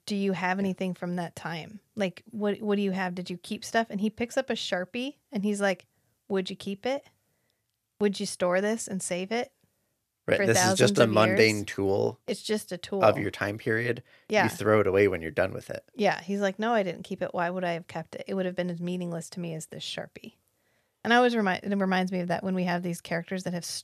"Do you have anything yeah. from that time?" Like, what what do you have? Did you keep stuff? And he picks up a sharpie and he's like, "Would you keep it?" Would you store this and save it? Right. This is just a mundane tool. It's just a tool of your time period. Yeah. You throw it away when you're done with it. Yeah. He's like, no, I didn't keep it. Why would I have kept it? It would have been as meaningless to me as this Sharpie. And I always remind, it reminds me of that when we have these characters that have